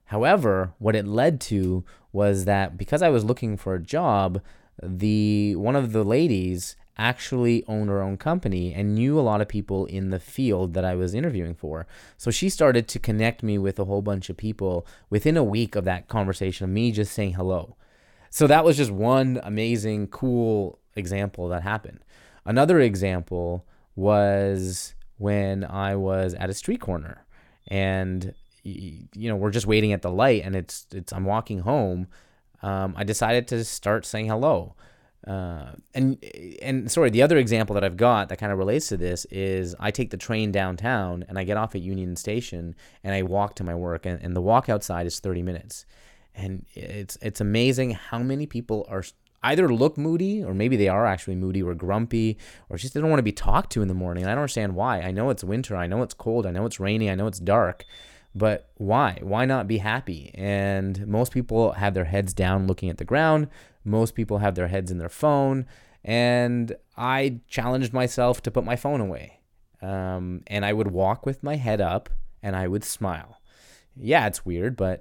however what it led to was that because I was looking for a job, the one of the ladies actually owned her own company and knew a lot of people in the field that I was interviewing for. So she started to connect me with a whole bunch of people within a week of that conversation of me just saying hello. So that was just one amazing cool example that happened. Another example was when I was at a street corner and you know, we're just waiting at the light, and it's, it's I'm walking home. Um, I decided to start saying hello. Uh, and, and sorry, the other example that I've got that kind of relates to this is I take the train downtown and I get off at Union Station and I walk to my work, and, and the walk outside is 30 minutes. And it's, it's amazing how many people are either look moody or maybe they are actually moody or grumpy or just they don't want to be talked to in the morning. I don't understand why. I know it's winter. I know it's cold. I know it's rainy. I know it's dark. But why? Why not be happy? And most people have their heads down, looking at the ground. Most people have their heads in their phone. And I challenged myself to put my phone away, um, and I would walk with my head up and I would smile. Yeah, it's weird, but